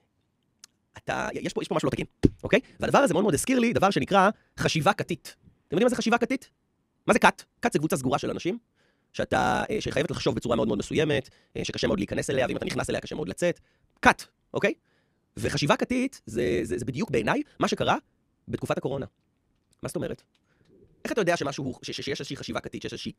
אתה... יש פה, יש פה משהו לא תקין. אוקיי? Okay? והדבר הזה מאוד מאוד הזכיר לי דבר שנקרא חשיבה כתית. אתם יודעים מה זה חשיבה כתית? מה זה כת? כת זה קבוצה סגורה של אנשים, שאתה, שחייבת לחשוב בצורה מאוד מאוד מסוימת, שקשה מאוד להיכנס אליה, ואם אתה נכנס אליה קשה מאוד לצאת. כת, אוקיי? Okay? וחשיבה כתית זה, זה, זה בדיוק בעיניי מה שקרה בתקופת הקורונה. מה זאת אומרת? איך אתה יודע שמשהו הוא... ש, ש, שיש איזושהי חשיבה כתית, שיש איזושהי